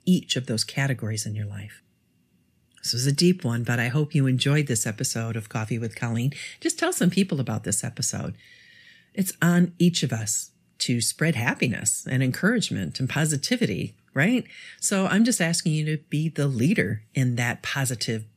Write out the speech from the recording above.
each of those categories in your life this was a deep one but i hope you enjoyed this episode of coffee with colleen just tell some people about this episode it's on each of us to spread happiness and encouragement and positivity, right? So I'm just asking you to be the leader in that positive